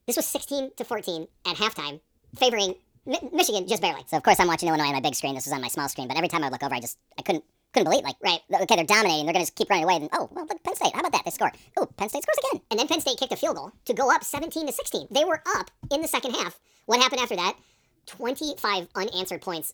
this was 16 to 14 at halftime favoring M- Michigan just barely so of course i'm watching illinois on my big screen this was on my small screen but every time i would look over i just i couldn't couldn't believe, like, right? Okay, they're dominating. They're gonna just keep running away. Then, oh well, look, Penn State. How about that? They score. Oh, Penn State scores again. And then Penn State kicked a field goal to go up seventeen to sixteen. They were up in the second half. What happened after that? Twenty-five unanswered points